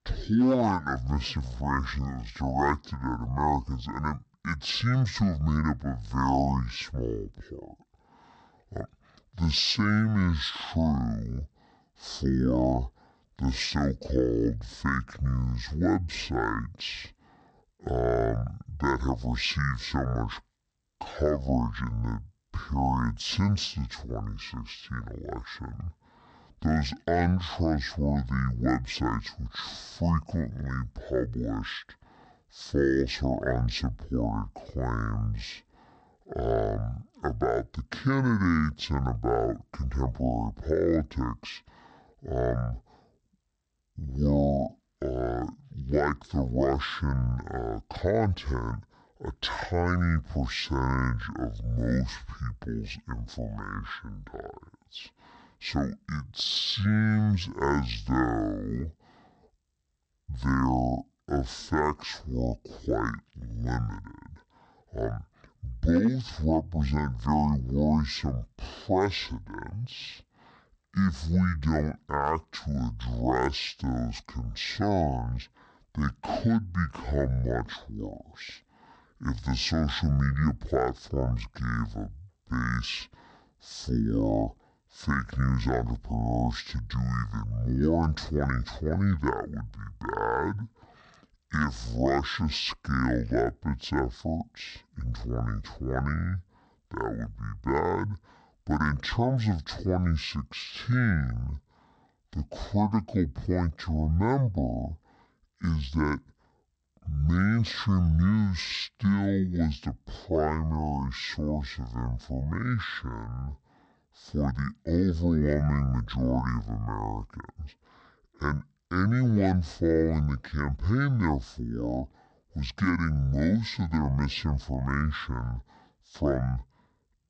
torrent of misinformation that was directed at americans and it, it seems to have made up a very small part um, the same is true for the so-called fake news websites um, that have received so much Coverage in the period since the 2016 election, those untrustworthy websites which frequently published false or unsupported claims um, about the candidates and about contemporary politics um, were, uh, like the Russian uh, content, a tiny percentage of most people's information diets. So it seems as though. Their effects were quite limited. Um, both represent very worrisome precedents. If we don't act to address those concerns, they could become much worse. If the social media platforms gave a base for fake news entrepreneurs to do even more in 2020, that would be bad. If Russia scaled up its efforts in 2020, that would be bad. But in terms of 2016, the critical point to remember is that mainstream news still was the primary source of information for the overwhelming majority of Americans and anyone following the campaign therefore was getting most of their misinformation from